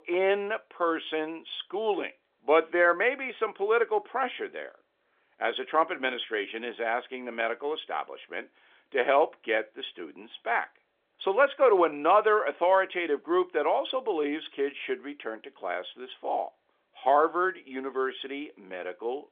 in person schooling. But there may be some political pressure there, as the Trump administration is asking the medical establishment to help get the students back. So let's go to another authoritative group that also believes kids should return to class this fall Harvard University Medical